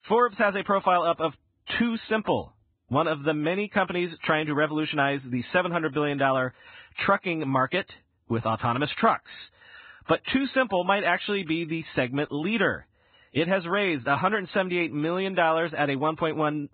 Forbes has a profile up of Too Simple, one of the many companies trying to revolutionize the $700 billion trucking market with autonomous trucks. But Too Simple might actually be the segment leader. It has raised $178 million at a